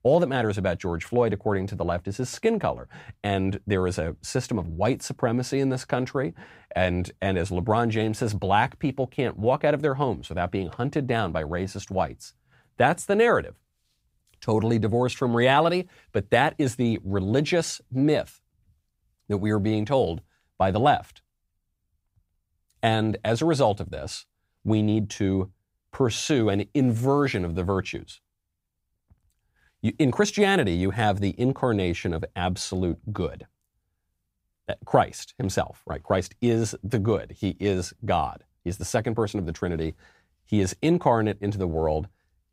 All that matters about George Floyd, according to the left, is his skin color. And there is a system of white supremacy in this country. And, and as LeBron James says, black people can't walk out of their homes without being hunted down by racist whites. That's the narrative. Totally divorced from reality, but that is the religious myth that we are being told by the left. And as a result of this, we need to pursue an inversion of the virtues. You, in Christianity, you have the incarnation of absolute good Christ himself, right? Christ is the good, he is God, he is the second person of the Trinity, he is incarnate into the world.